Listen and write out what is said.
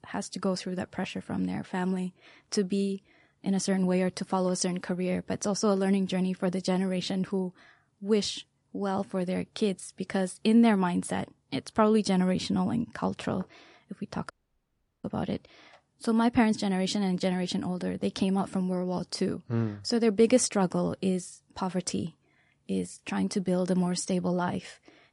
has to go through that pressure from their family to be in a certain way or to follow a certain career, but it's also a learning journey for the generation who wish well for their kids because in their mindset it's probably generational and cultural if we talk about it so my parents generation and generation older they came out from world war ii mm. so their biggest struggle is poverty is trying to build a more stable life